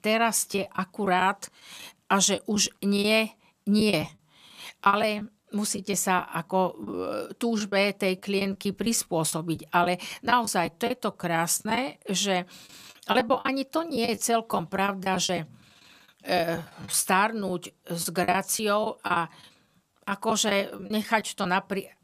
teraz ste akurát a že už nie, nie. Ale musíte sa ako túžbe tej klientky prispôsobiť. Ale naozaj, to je to krásne, že... Lebo ani to nie je celkom pravda, že starnúť s graciou a akože nechať to napríklad...